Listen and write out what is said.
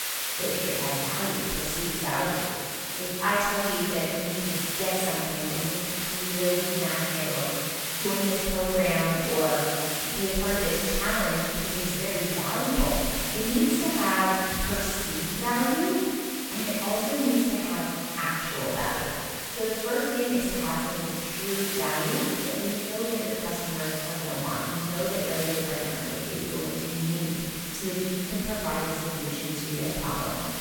it, it has value perceived value if I tell you that you need to get something or you need to create a lead magnet or join this program or be a part of this challenge because it's very valuable, it needs to have perceived value and it also needs to have actual value. So, the first thing is to have something of true value that you know that your customers are going to want. You know that your ideal target market is going to need so that you can provide the solution to their problem.